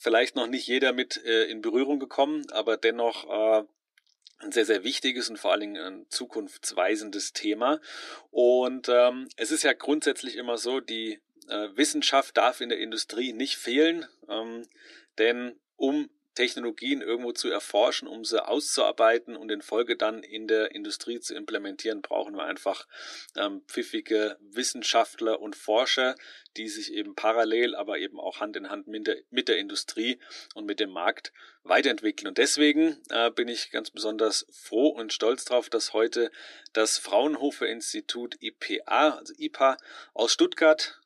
Vielleicht noch nicht jeder mit äh, in Berührung gekommen, aber dennoch äh, ein sehr, sehr wichtiges und vor allen Dingen ein zukunftsweisendes Thema. Und ähm, es ist ja grundsätzlich immer so, die äh, Wissenschaft darf in der Industrie nicht fehlen, ähm, denn um Technologien irgendwo zu erforschen, um sie auszuarbeiten und in Folge dann in der Industrie zu implementieren, brauchen wir einfach ähm, pfiffige Wissenschaftler und Forscher, die sich eben parallel, aber eben auch Hand in Hand mit der, mit der Industrie und mit dem Markt weiterentwickeln. Und deswegen äh, bin ich ganz besonders froh und stolz darauf, dass heute das Fraunhofer Institut IPA, also IPA aus Stuttgart